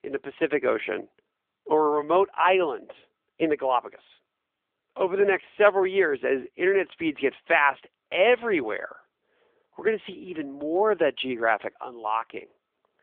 in the pacific ocean or a remote island in the galapagos over the next several years as internet speeds get fast everywhere we're going to see even more of that geographic unlocking